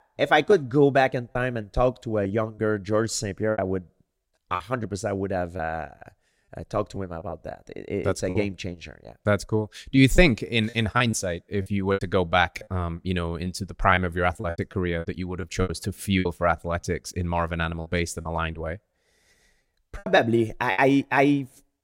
if I could go back in time and talk to a younger George St Pierre, I would hundred percent would have. A, I talked to him about that. It, that's it's cool. a game changer. Yeah, that's cool. Do you think, in, in hindsight, if you were to go back, um, you know, into the prime of your athletic career, that you would have chose to fuel for athletics in more of an animal based and aligned way? Probably. I, I, I,